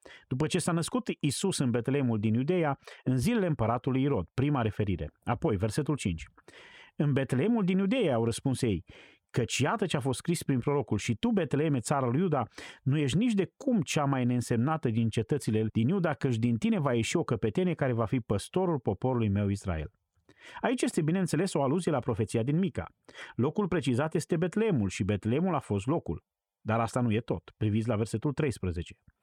După ce s-a născut Isus în Betlemul din Iudeia, în zilele împăratului Irod, prima referire. Apoi, versetul 5. În Betlemul din Iudeia au răspuns ei, căci iată ce a fost scris prin prorocul și tu, Betleme, țara lui Iuda, nu ești nici de cum cea mai neînsemnată din cetățile din Iuda, căci din tine va ieși o căpetenie care va fi păstorul poporului meu Israel. Aici este, bineînțeles, o aluzie la profeția din Mica. Locul precizat este Betlemul și Betlemul a fost locul. Dar asta nu e tot. Priviți la versetul 13.